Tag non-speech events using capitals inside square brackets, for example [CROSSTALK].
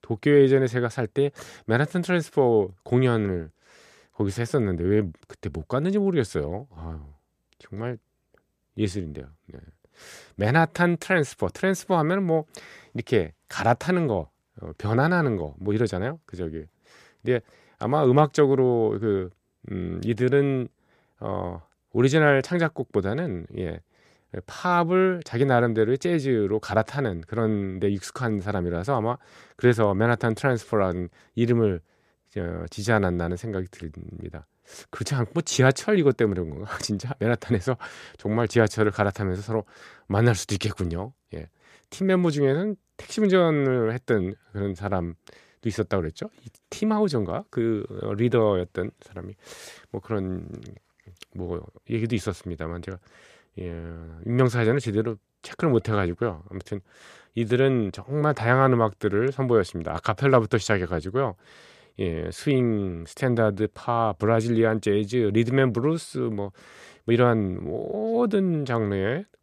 도쿄 예전에 제가 살때 맨하탄 트랜스포 공연을 거기서 했었는데 왜 그때 못 갔는지 모르겠어요. 아, 정말 예술인데요. 맨하탄 네. 트랜스포 트랜스포 하면뭐 이렇게 갈아타는 거 변환하는 거뭐 이러잖아요. 그 근데 아마 음악적으로 그 음, 이들은 어 오리지널 창작곡보다는 예. 팝을 자기 나름대로의 재즈로 갈아타는 그런 내 익숙한 사람이라서 아마 그래서 맨하탄 트랜스포라는 이름을 지지 않았나는 생각이 듭니다. 그렇지 않고 지하철 이것 때문에 온 건가 [LAUGHS] 진짜 맨하탄에서 정말 지하철을 갈아타면서 서로 만날 수도 있겠군요. 예. 팀 멤버 중에는 택시 운전을 했던 그런 사람도 있었다고 그랬죠. 이팀 하우젠과 그 리더였던 사람이 뭐 그런. 뭐 얘기도 있었습니다만 제가 예명 사전을 제대로 체크를 못해 가지고요 아무튼 이들은 정말 다양한 음악들을 선보였습니다 아카펠라부터 시작해 가지고요 예, 스윙 스탠다드 파 브라질리안 재즈 리드맨 브루스 뭐, 뭐 이러한 모든 장르의